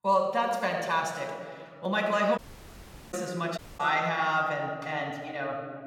well that's fantastic well michael i hope this as much i have and and you know